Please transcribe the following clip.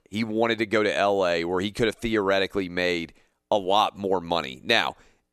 he wanted to go to LA where he could have theoretically made a lot more money. Now,